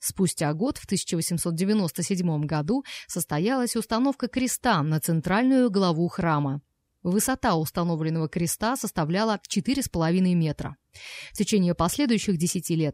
Спустя год, в 1897 году, состоялась установка креста на центральную главу храма. Высота установленного креста составляла 4,5 метра. В течение последующих десяти